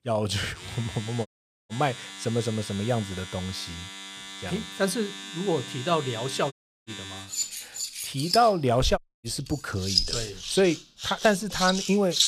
要去某,某某某有卖什么什么什么样子的东西，这样。但是，如果提到疗效以的吗？提到疗效实是不可以的。对，所以它，但是它因为